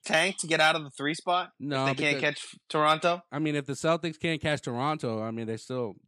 tank to get out of the three spot? No, if they can't because, catch Toronto. I mean, if the Celtics can't catch Toronto, I mean, they still